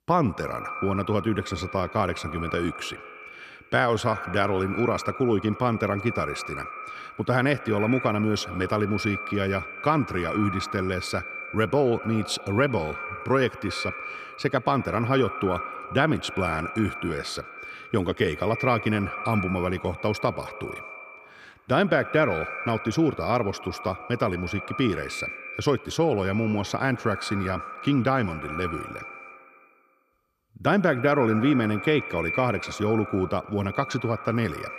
Panteran vuonna 1981. Pääosa Darlin urasta kuluikin Panteran kitaristina, mutta hän ehti olla mukana myös metallimusiikkia ja kantria yhdistelleessä Rebel Meets Rebel projektissa sekä Panteran hajottua Damage Plan yhtyessä, jonka keikalla traaginen ampumavälikohtaus tapahtui. Dimebag Darrell nautti suurta arvostusta metallimusiikkipiireissä ja soitti sooloja muun muassa Anthraxin ja King Diamondin levyille. Dimebag Darolin viimeinen keikka oli 8. joulukuuta vuonna 2004,